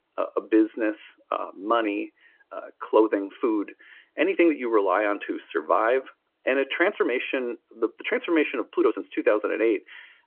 a, a business, uh, money, uh, clothing, food, anything that you rely on to survive. And a transformation, the, the transformation of Pluto since 2008,